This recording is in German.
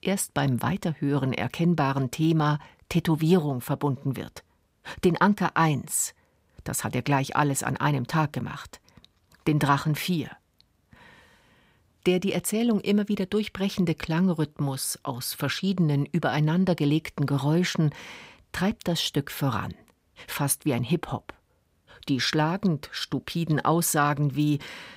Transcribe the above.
erst beim Weiterhören erkennbaren Thema Tätowierung verbunden wird. Den Anker 1, das hat er gleich alles an einem Tag gemacht, den Drachen 4, der die Erzählung immer wieder durchbrechende Klangrhythmus aus verschiedenen übereinandergelegten Geräuschen treibt das Stück voran, fast wie ein Hip-Hop. Die schlagend, stupiden Aussagen wie: